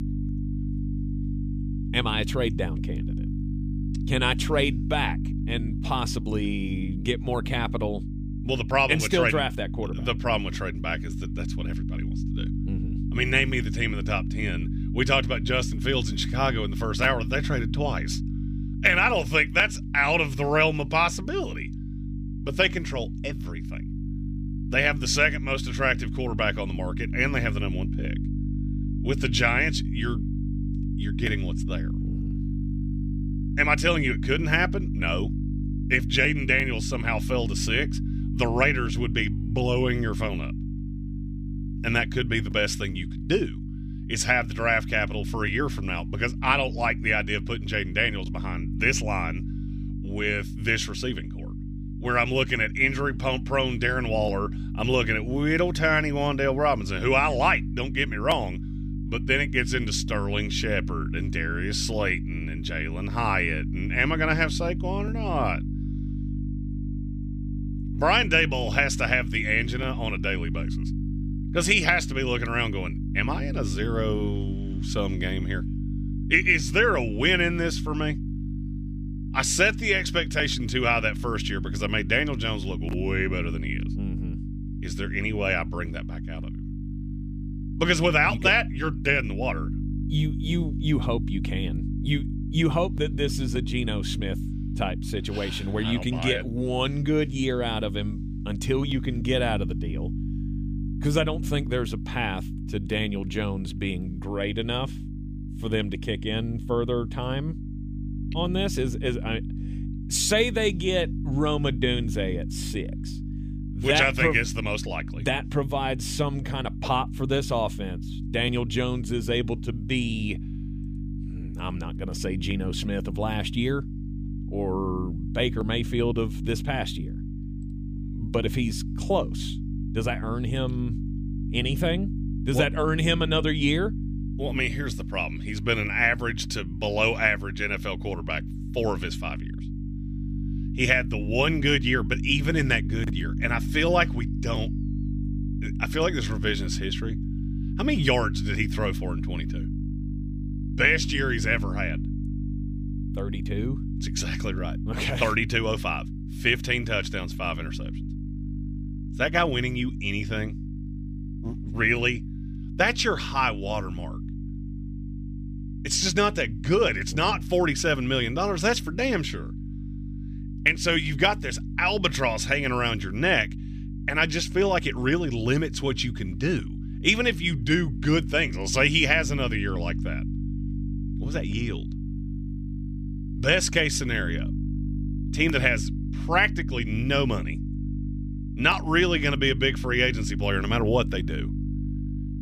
Am I a trade down candidate? Can I trade back and possibly get more capital? Well, the problem and with still trading, draft that quarterback. The problem with trading back is that that's what everybody wants to do. Mm-hmm. I mean, name me the team in the top ten. We talked about Justin Fields in Chicago in the first hour. They traded twice, and I don't think that's out of the realm of possibility. But they control everything. They have the second most attractive quarterback on the market and they have the number one pick. With the Giants, you're you're getting what's there. Mm-hmm. Am I telling you it couldn't happen? No. If Jaden Daniels somehow fell to six, the Raiders would be blowing your phone up. And that could be the best thing you could do is have the draft capital for a year from now because I don't like the idea of putting Jaden Daniels behind this line with this receiving court. Where I'm looking at injury pump prone Darren Waller. I'm looking at little tiny Wandale Robinson, who I like, don't get me wrong. But then it gets into Sterling Shepard and Darius Slayton and Jalen Hyatt. And am I going to have Saquon or not? Brian Dayball has to have the Angina on a daily basis because he has to be looking around going, Am I in a zero sum game here? Is there a win in this for me? I set the expectation too high that first year because I made Daniel Jones look way better than he is. Mm-hmm. Is there any way I bring that back out of him? Because without you that, got, you're dead in the water. You, you you hope you can. You you hope that this is a Geno Smith type situation where you can get it. one good year out of him until you can get out of the deal. Because I don't think there's a path to Daniel Jones being great enough for them to kick in further time. On this is is I uh, say they get Roma Dunze at six, that which I think pro- is the most likely. That provides some kind of pop for this offense. Daniel Jones is able to be I'm not gonna say Geno Smith of last year or Baker Mayfield of this past year. But if he's close, does that earn him anything? Does well, that earn him another year? Well, I mean, here's the problem. He's been an average to below average NFL quarterback four of his five years. He had the one good year, but even in that good year, and I feel like we don't. I feel like this revisionist history. How many yards did he throw for in 22? Best year he's ever had. 32. It's exactly right. Okay. 32.05. 15 touchdowns, five interceptions. Is that guy winning you anything? R- really? That's your high watermark it's just not that good it's not forty seven million dollars that's for damn sure and so you've got this albatross hanging around your neck and i just feel like it really limits what you can do even if you do good things. let's say he has another year like that what was that yield best case scenario team that has practically no money not really going to be a big free agency player no matter what they do